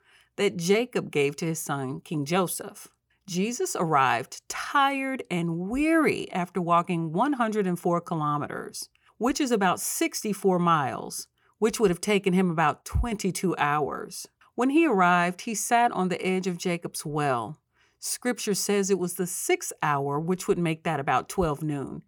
that Jacob gave to his son, King Joseph. Jesus arrived tired and weary after walking 104 kilometers, which is about 64 miles. Which would have taken him about twenty two hours. When he arrived, he sat on the edge of Jacob's well. Scripture says it was the sixth hour, which would make that about twelve noon.